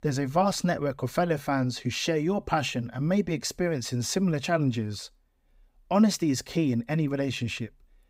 There's a vast network of fellow fans who share your passion and may be experiencing similar challenges. Honesty is key in any relationship.